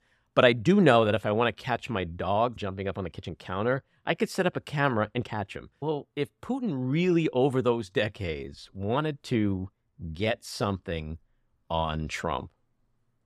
but i do know that if i want to catch my dog jumping up on the kitchen counter i could set up a camera and catch him. well if putin really over those decades wanted to get something on trump